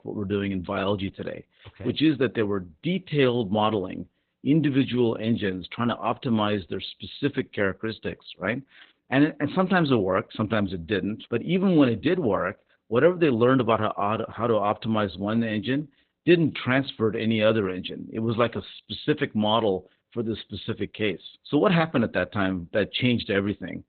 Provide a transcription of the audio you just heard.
what we're doing in biology today okay. which is that they were detailed modeling individual engines trying to optimize their specific characteristics right and it, and sometimes it worked sometimes it didn't but even when it did work Whatever they learned about how, how to optimize one engine didn't transfer to any other engine. It was like a specific model for the specific case. So, what happened at that time that changed everything